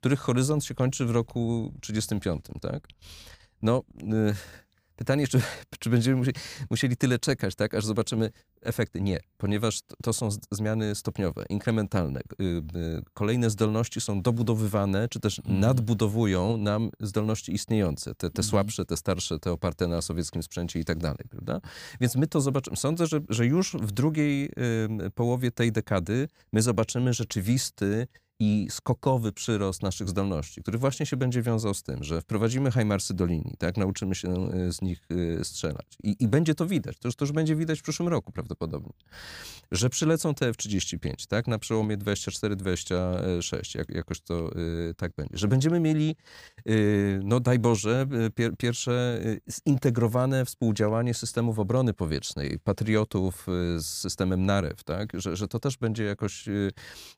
horyzont się kończy w roku 1935. Tak? No, Pytanie, czy, czy będziemy musieli, musieli tyle czekać, tak, aż zobaczymy efekty? Nie, ponieważ to są zmiany stopniowe, inkrementalne. Kolejne zdolności są dobudowywane, czy też nadbudowują nam zdolności istniejące. Te, te słabsze, te starsze, te oparte na sowieckim sprzęcie i tak dalej. Prawda? Więc my to zobaczymy. Sądzę, że, że już w drugiej połowie tej dekady my zobaczymy rzeczywisty. I skokowy przyrost naszych zdolności, który właśnie się będzie wiązał z tym, że wprowadzimy Hajmarsy do linii, tak? Nauczymy się z nich strzelać. I, i będzie to widać, to już, to już będzie widać w przyszłym roku prawdopodobnie, że przylecą te TF-35, tak? Na przełomie 24-26, Jak, jakoś to yy, tak będzie. Że będziemy mieli, yy, no daj Boże, pier, pierwsze yy, zintegrowane współdziałanie systemów obrony powietrznej, patriotów yy, z systemem Narew, tak? Że, że to też będzie jakoś,